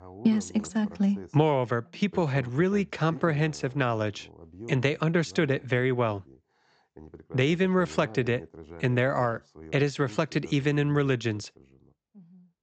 Yes, exactly. Moreover, people had really comprehensive knowledge and they understood it very well. They even reflected it in their art. It is reflected even in religions.